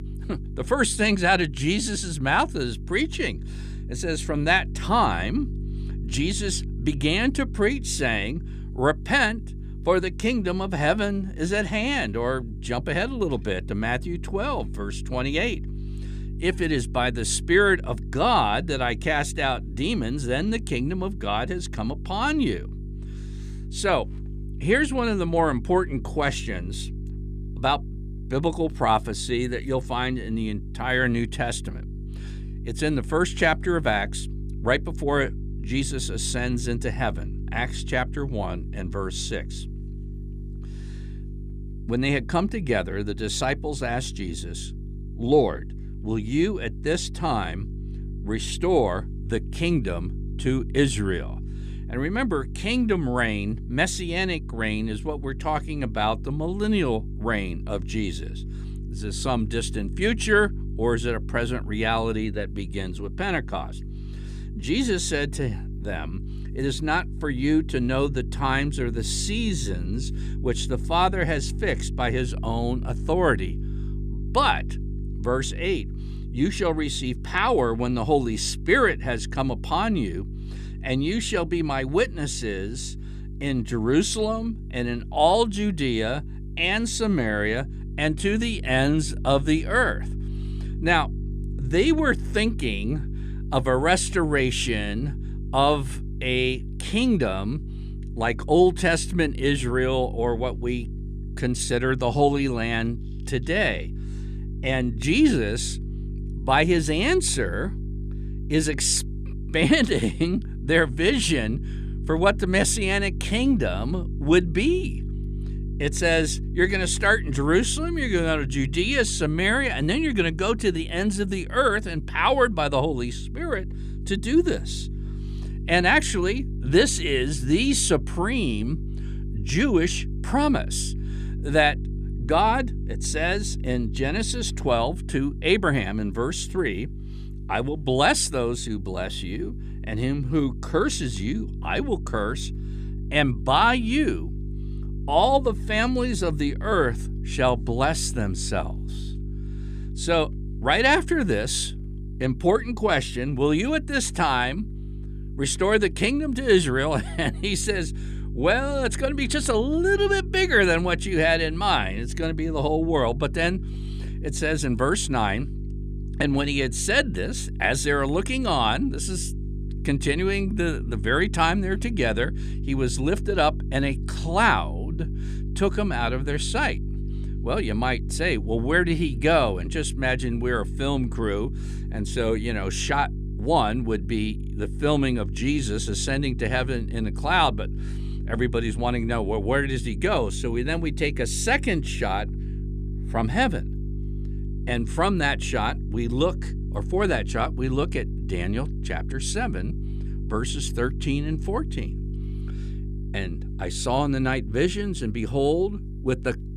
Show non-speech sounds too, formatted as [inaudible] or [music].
[laughs] the first things out of Jesus's mouth is preaching. It says, From that time, Jesus began to preach, saying, Repent For the kingdom of heaven is at hand. Or jump ahead a little bit to Matthew 12, verse 28. If it is by the Spirit of God that I cast out demons, then the kingdom of God has come upon you. So here's one of the more important questions about biblical prophecy that you'll find in the entire New Testament. It's in the first chapter of Acts, right before Jesus ascends into heaven, Acts chapter 1 and verse 6. When they had come together, the disciples asked Jesus, Lord, will you at this time restore the kingdom to Israel? And remember, kingdom reign, messianic reign, is what we're talking about the millennial reign of Jesus. Is this some distant future, or is it a present reality that begins with Pentecost? Jesus said to them, It is not for you to know the times or the seasons which the Father has fixed by his own authority. But, verse 8, you shall receive power when the Holy Spirit has come upon you, and you shall be my witnesses in Jerusalem and in all Judea and Samaria and to the ends of the earth. Now, they were thinking, of a restoration of a kingdom like Old Testament Israel or what we consider the Holy Land today. And Jesus, by his answer, is expanding their vision for what the Messianic kingdom would be. It says, you're going to start in Jerusalem, you're going to go to Judea, Samaria, and then you're going to go to the ends of the earth, empowered by the Holy Spirit to do this. And actually, this is the supreme Jewish promise that God, it says in Genesis 12 to Abraham in verse 3 I will bless those who bless you, and him who curses you, I will curse, and by you, all the families of the earth shall bless themselves so right after this important question will you at this time restore the kingdom to israel and he says well it's going to be just a little bit bigger than what you had in mind it's going to be the whole world but then it says in verse 9 and when he had said this as they were looking on this is continuing the, the very time they're together, he was lifted up and a cloud took him out of their sight. Well, you might say, well where did he go? And just imagine we're a film crew. And so you know shot one would be the filming of Jesus ascending to heaven in a cloud, but everybody's wanting to know well, where does he go? So we then we take a second shot from heaven. and from that shot we look, or for that shot, we look at Daniel chapter 7, verses 13 and 14. And I saw in the night visions, and behold, with the